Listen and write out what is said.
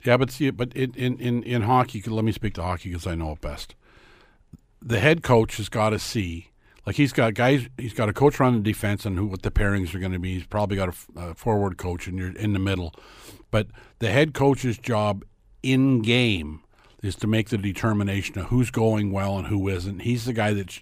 Yeah, but see but in, in, in hockey, let me speak to hockey because I know it best. The head coach has got to see like he's got guys he's got a coach on the defense and who, what the pairings are going to be he's probably got a, f- a forward coach and you're in the middle but the head coach's job in game is to make the determination of who's going well and who isn't he's the guy that